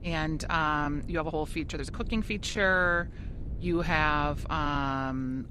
and um, you have a whole feature. There's a cooking feature. You have um,